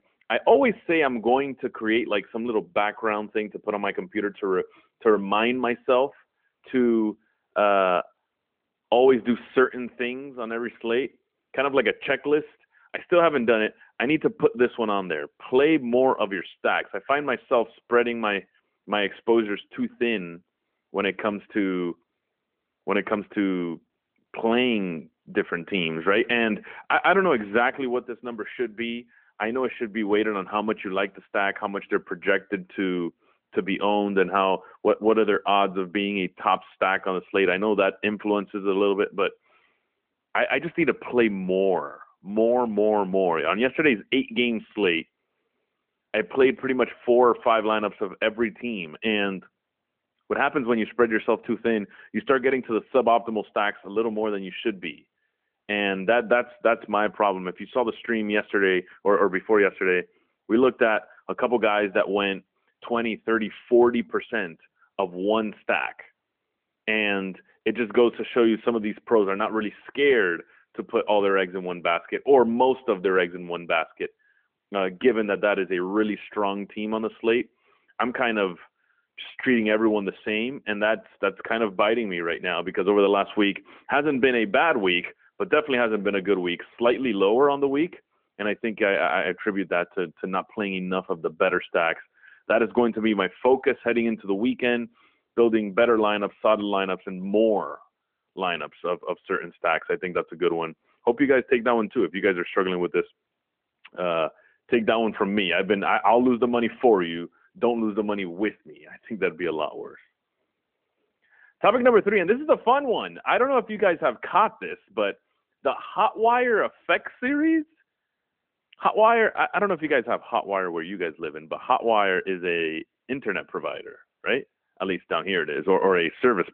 I always say I'm going to create like some little background thing to put on my computer to, re, to remind myself to uh, always do certain things on every slate, kind of like a checklist. I still haven't done it. I need to put this one on there play more of your stacks. I find myself spreading my, my exposures too thin when it comes to. When it comes to playing different teams, right? And I, I don't know exactly what this number should be. I know it should be weighted on how much you like the stack, how much they're projected to to be owned, and how what what are their odds of being a top stack on the slate? I know that influences it a little bit, but I, I just need to play more, more, more, more. On yesterday's eight-game slate, I played pretty much four or five lineups of every team. And what happens when you spread yourself too thin, you start getting to the suboptimal stacks a little more than you should be. And that that's that's my problem. If you saw the stream yesterday or or before yesterday, we looked at a couple guys that went 20, 30, 40% of one stack. And it just goes to show you some of these pros are not really scared to put all their eggs in one basket or most of their eggs in one basket, uh, given that that is a really strong team on the slate. I'm kind of just treating everyone the same. And that's that's kind of biting me right now because over the last week hasn't been a bad week, but definitely hasn't been a good week. Slightly lower on the week. And I think I, I attribute that to, to not playing enough of the better stacks. That is going to be my focus heading into the weekend, building better lineups, solid lineups, and more lineups of of certain stacks. I think that's a good one. Hope you guys take that one too. If you guys are struggling with this, uh take that one from me i've been I, i'll lose the money for you don't lose the money with me i think that'd be a lot worse topic number three and this is a fun one i don't know if you guys have caught this but the hotwire effects series hotwire I, I don't know if you guys have hotwire where you guys live in but hotwire is a internet provider right at least down here it is or, or a service